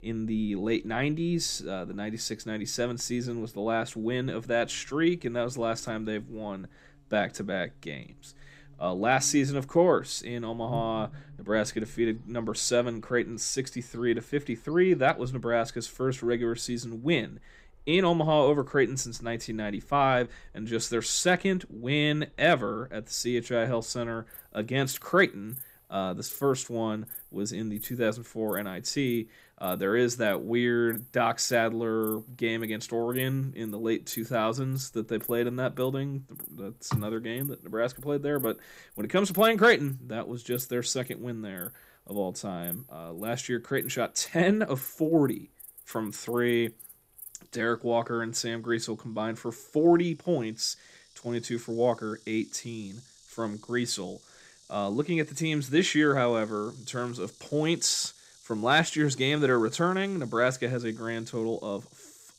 in the late 90s. Uh, the 96 97 season was the last win of that streak, and that was the last time they've won back to back games. Uh, last season of course in omaha nebraska defeated number seven creighton 63 to 53 that was nebraska's first regular season win in omaha over creighton since 1995 and just their second win ever at the chi health center against creighton uh, this first one was in the 2004 NIT. Uh, there is that weird Doc Sadler game against Oregon in the late 2000s that they played in that building. That's another game that Nebraska played there. But when it comes to playing Creighton, that was just their second win there of all time. Uh, last year, Creighton shot 10 of 40 from three. Derek Walker and Sam Greasel combined for 40 points, 22 for Walker, 18 from Greasel. Uh, looking at the teams this year, however, in terms of points from last year's game that are returning, Nebraska has a grand total of